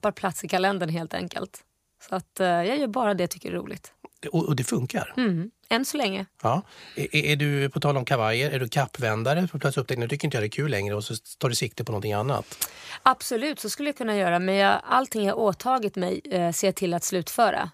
plats i kalendern helt enkelt. Så att jag gör bara det jag tycker det är roligt. Och det funkar. Mm. Än så länge. Ja. Är, är, är du på tal om kavajer? Är du kappvändare på plats? Du tycker inte att det är kul längre och så står du sikte på någonting annat. Absolut, så skulle jag kunna göra. Men allt jag har åtagit mig eh, Se till att slutföra.